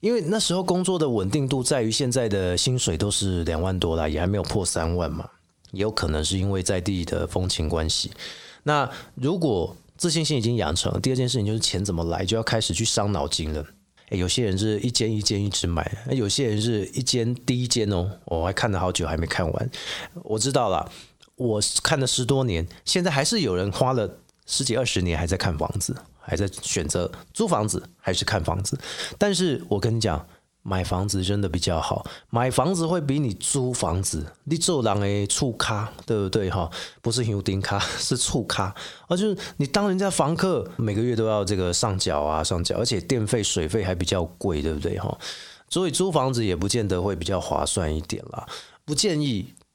因为那时候工作的稳定度在于现在的薪水都是两万多了，也还没有破三万嘛，也有可能是因为在地的风情关系。那如果自信心已经养成，第二件事情就是钱怎么来，就要开始去伤脑筋了、欸。有些人是一间一间一直买，有些人是一间第一间哦。我还看了好久，还没看完。我知道了，我看了十多年，现在还是有人花了十几二十年还在看房子，还在选择租房子还是看房子。但是我跟你讲，买房子真的比较好，买房子会比你租房子，你做狼诶，触咖，对不对哈？不是牛丁咖，是触咖，而就是你当人家房客，每个月都要这个上缴啊，上缴，而且电费水费还比较贵，对不对哈？所以租房子也不见得会比较划算一点啦不建议